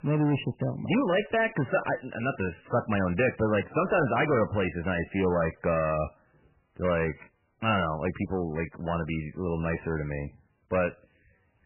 Maybe we should throw. him up. Do you like that? Because not to suck my own dick, but like sometimes I go to places and I feel like, uh like I don't know, like people like want to be a little nicer to me, but.